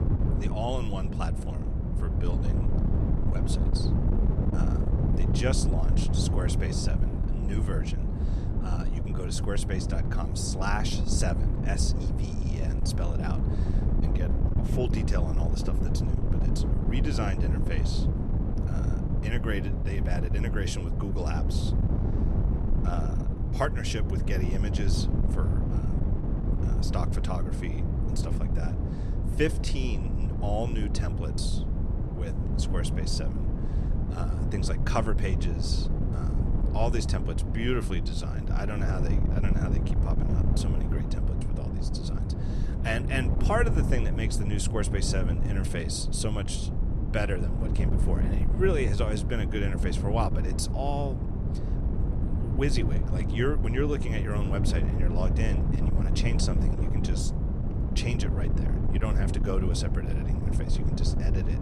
the all-in-one platform for building websites uh, they just launched squarespace 7 a new version uh, you can go to squarespace.com slash 7 s-e-v-e-n spell it out and get a full detail on all the stuff that's new but it's a redesigned interface uh, integrated they have added integration with google apps uh, partnership with Getty Images for uh, uh, stock photography and stuff like that. Fifteen all new templates with Squarespace seven. Uh, things like cover pages. Uh, all these templates beautifully designed. I don't know how they. I don't know how they keep popping out so many great templates with all these designs. And and part of the thing that makes the new Squarespace seven interface so much better than what came before. And it really has always been a good interface for a while. But it's all. WYSIWYG. Like you're, when you're looking at your own website and you're logged in and you want to change something, you can just change it right there. You don't have to go to a separate editing interface. You can just edit it